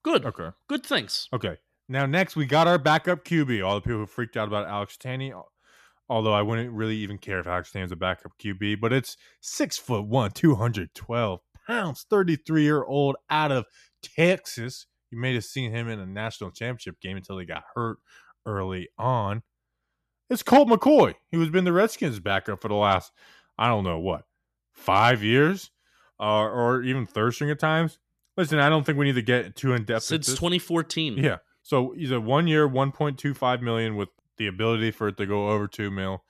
Good. Okay. Good things. Okay. Now next we got our backup QB. All the people who freaked out about Alex Taney. Although I wouldn't really even care if Alex Stanley's a backup QB, but it's 6'1", foot one, two hundred twelve. 33 year old out of Texas, you may have seen him in a national championship game until he got hurt early on. It's Colt McCoy, he has been the Redskins' backup for the last, I don't know what, five years uh, or even third at times. Listen, I don't think we need to get too in depth. Since this. 2014, yeah. So he's a one year, 1.25 million with the ability for it to go over two mil,